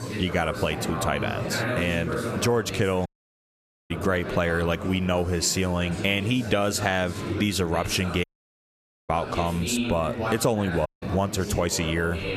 you got to play two tight ends and george kittle obviously great player like we know his ceiling and he does have these eruption games outcomes but it's only what once or twice a year